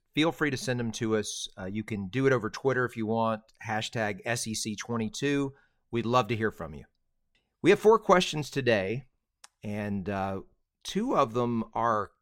feel free to send them to us. Uh, you can do it over Twitter if you want, hashtag SEC22. We'd love to hear from you. We have four questions today, and uh, two of them are